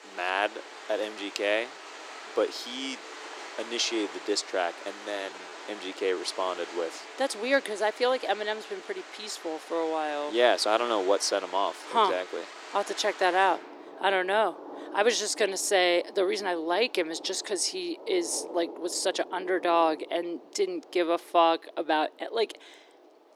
mad at MGK, but he initiated the diss track and then MGK responded with That's weird because I feel like Eminem's been pretty peaceful for a while. Yeah, so I don't know what set him off huh. exactly. I'll have to check that out. I don't know i was just going to say the reason i like him is just because he is like was such an underdog and didn't give a fuck about it like